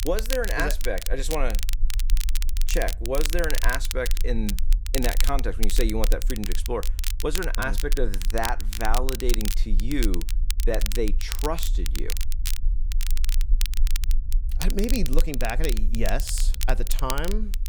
was there an was aspect that... i just want to check was there an aspect in in that context when you say you want that freedom to explore was there an mm-hmm. aspect of that validating to you that they trusted you maybe looking back at it yes at the time